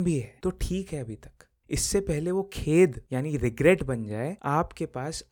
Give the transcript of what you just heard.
भी है, तो ठीक है अभी तक इससे पहले वो खेद यानी रिग्रेट बन जाए आपके पास